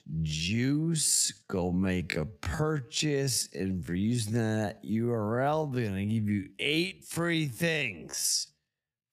juice. Go make a purchase. And for using that URL, they're going to give you eight free things